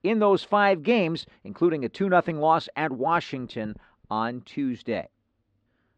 in those five games, including a 2-0 loss at Washington on Tuesday.